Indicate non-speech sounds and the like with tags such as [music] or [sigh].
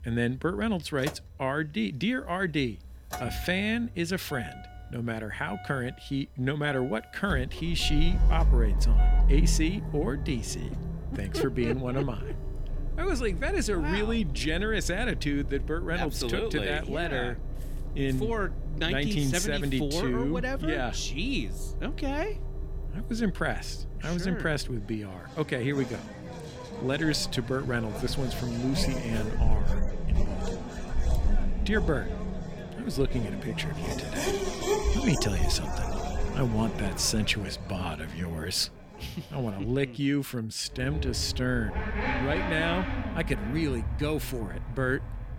and then burt reynolds writes rd dear rd a fan is a friend, no matter how current he, no matter what current he/she operates on, AC or DC. Thanks for being [laughs] one of mine. I was like, that is a wow. really generous attitude that Burt Reynolds Absolutely. took to that yeah. letter in for 1974 1972. or whatever. Yeah, geez. Okay, I was impressed. Sure. I was impressed with BR. Okay, here we go. Letters to Burt Reynolds. This one's from Lucy Ann R in Baltimore. Dear Burt. I was looking at a picture of you today. Let me tell you something. I want that sensuous bod of yours. I want to [laughs] lick you from stem to stern. Hmm. Right now, I could really go for it, Bert.